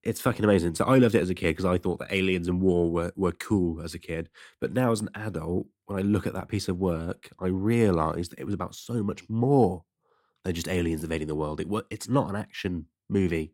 it's fucking amazing. So I loved it as a kid because I thought that aliens and war were, were cool as a kid. But now, as an adult, when I look at that piece of work, I realise it was about so much more than just aliens invading the world. It its not an action movie